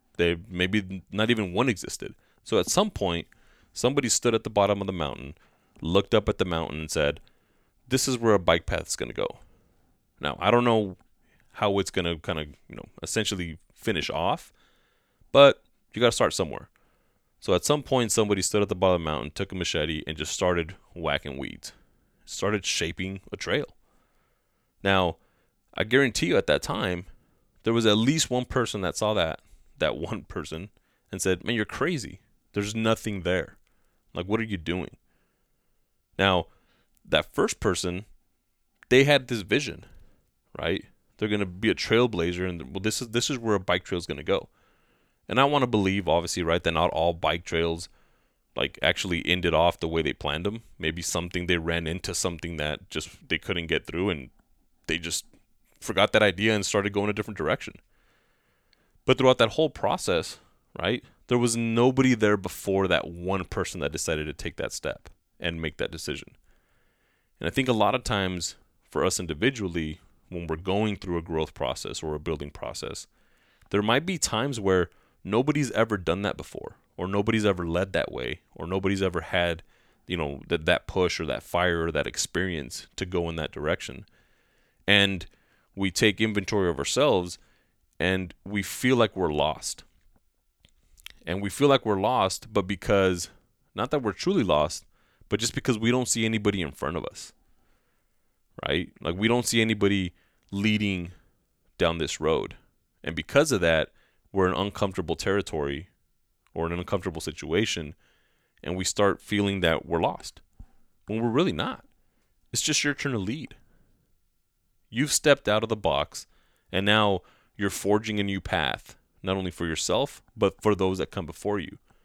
They maybe not even one existed. So at some point, somebody stood at the bottom of the mountain, looked up at the mountain, and said, "This is where a bike path is going to go." Now I don't know how it's going to kind of you know essentially finish off, but you got to start somewhere. So at some point, somebody stood at the bottom of the mountain, took a machete, and just started whacking weeds, started shaping a trail. Now. I guarantee you at that time there was at least one person that saw that that one person and said, "Man, you're crazy. There's nothing there. Like what are you doing?" Now, that first person, they had this vision, right? They're going to be a trailblazer and well this is this is where a bike trail is going to go. And I want to believe, obviously, right, that not all bike trails like actually ended off the way they planned them. Maybe something they ran into something that just they couldn't get through and they just forgot that idea and started going a different direction. But throughout that whole process, right, there was nobody there before that one person that decided to take that step and make that decision. And I think a lot of times for us individually, when we're going through a growth process or a building process, there might be times where nobody's ever done that before or nobody's ever led that way or nobody's ever had, you know, that that push or that fire or that experience to go in that direction. And we take inventory of ourselves and we feel like we're lost. And we feel like we're lost, but because, not that we're truly lost, but just because we don't see anybody in front of us, right? Like we don't see anybody leading down this road. And because of that, we're in uncomfortable territory or in an uncomfortable situation. And we start feeling that we're lost when we're really not. It's just your turn to lead. You've stepped out of the box and now you're forging a new path, not only for yourself, but for those that come before you.